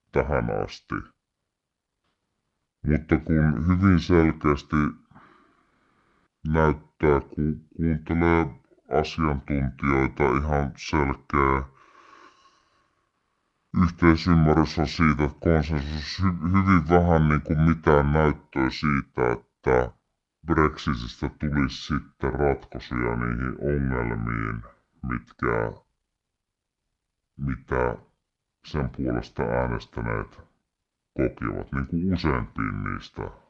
tähän asti. Mutta kun hyvin selkeästi näyttää, kun kuuntelee asiantuntijoita ihan selkeä, Yhteisymmärrys on siitä, että konsensus on hyvin vähän niin kuin mitään näyttöä siitä, että Brexitistä tulisi sitten ratkaisuja niihin ongelmiin, mitkä, mitä sen puolesta äänestäneet kokivat, niin kuin useampiin niistä